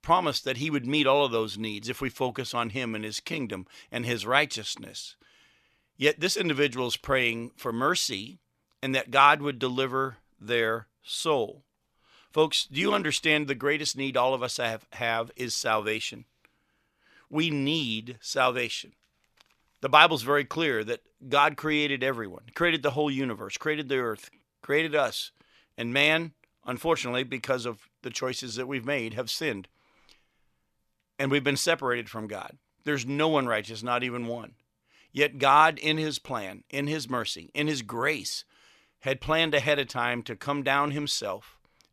promised that He would meet all of those needs if we focus on Him and His kingdom and His righteousness. Yet this individual is praying for mercy and that God would deliver their soul. Folks, do you yeah. understand the greatest need all of us have, have is salvation? we need salvation the bible's very clear that god created everyone created the whole universe created the earth created us and man unfortunately because of the choices that we've made have sinned and we've been separated from god there's no one righteous not even one yet god in his plan in his mercy in his grace had planned ahead of time to come down himself